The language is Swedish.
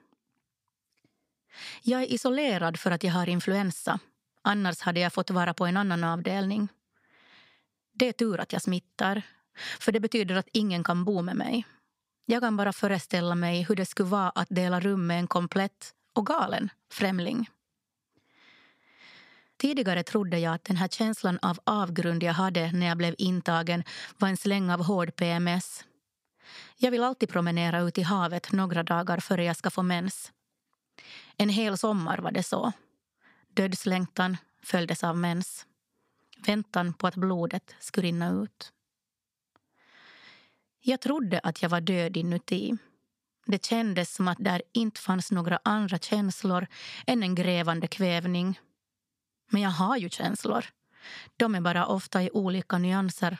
Jag är isolerad för att jag har influensa. Annars hade jag fått vara på en annan avdelning. Det är tur att jag smittar, för det betyder att ingen kan bo med mig. Jag kan bara föreställa mig hur det skulle vara att dela rum med en komplett och galen främling. Tidigare trodde jag att den här känslan av avgrund jag hade när jag blev intagen var en släng av hård PMS. Jag vill alltid promenera ut i havet några dagar före jag ska få mens. En hel sommar var det så. Dödslängtan följdes av mens. Väntan på att blodet skulle rinna ut. Jag trodde att jag var död inuti. Det kändes som att där inte fanns några andra känslor än en grävande kvävning. Men jag har ju känslor. De är bara ofta i olika nyanser